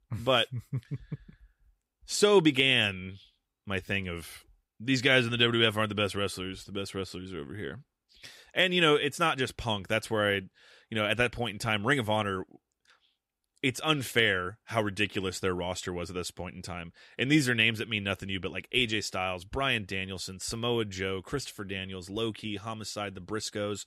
But so began my thing of these guys in the wwf aren't the best wrestlers, the best wrestlers are over here. and, you know, it's not just punk. that's where i, you know, at that point in time, ring of honor, it's unfair how ridiculous their roster was at this point in time. and these are names that mean nothing to you, but like aj styles, Brian danielson, samoa joe, christopher daniels, loki, homicide the briscoes,